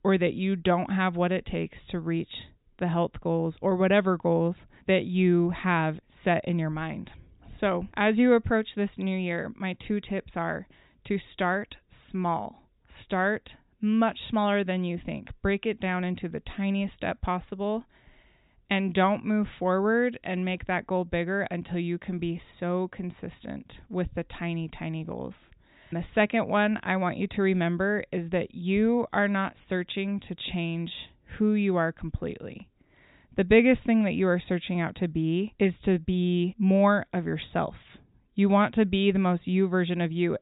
or that you don't have what it takes to reach the health goals or whatever goals that you have set in your mind. So, as you approach this new year, my two tips are to start small. Start much smaller than you think. Break it down into the tiniest step possible and don't move forward and make that goal bigger until you can be so consistent with the tiny, tiny goals. And the second one I want you to remember is that you are not searching to change who you are completely. The biggest thing that you are searching out to be is to be more of yourself. You want to be the most you version of you.